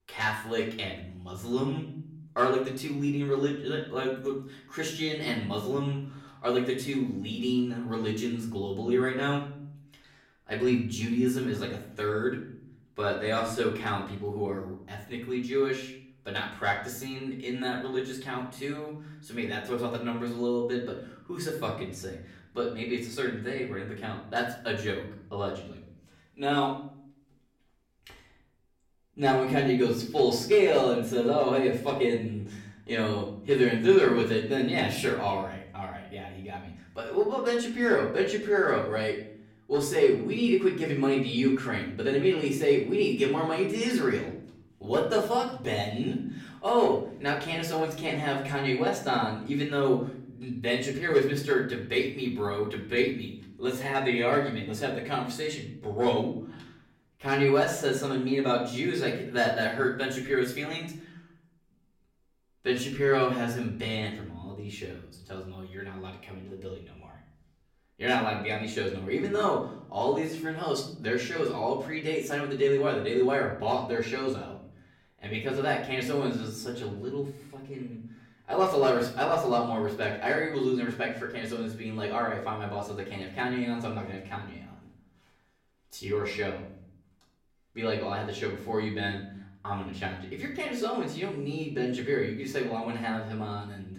catholic and muslim are like the two leading religion like look, christian and muslim are like the two leading religions globally right now i believe judaism is like a third but they also count people who are ethnically jewish but not practicing in that religious count too so maybe that throws out the numbers a little bit but who's to fucking say but maybe it's a certain they were in the count that's a joke allegedly now now, when Kanye goes full scale and says, oh, hey, you fucking, you know, hither and thither with it, then yeah, sure, alright, alright, yeah, you got me. But what about Ben Shapiro? Ben Shapiro, right, will say, we need to quit giving money to Ukraine, but then immediately say, we need to give more money to Israel. What the fuck, Ben? Oh, now Candace Owens can't have Kanye West on, even though Ben Shapiro is Mr. Debate Me, Bro, Debate Me. Let's have the argument, let's have the conversation, bro. Kanye West says something mean about Jews that, that, that hurt Ben Shapiro's feelings. Ben Shapiro has him banned from all these shows and tells him, oh, you're not allowed to come into the building no more. You're not allowed to be on these shows no more. Even though all these different hosts, their shows all predate signing with the Daily Wire. The Daily Wire bought their shows out. And because of that, Candace Owens is such a little fucking. I lost a, respe- I lost a lot more respect. I already was losing respect for Candace Owens being like, all right, fine, my boss says I can't have Kanye on, so I'm not going to have Kanye on. It's your show. Be like, oh, I had the show before you, Ben. I'm going to challenge it. You. If you're Candace Owens, you don't need Ben Shapiro. You can just say, well, I'm going to have him on and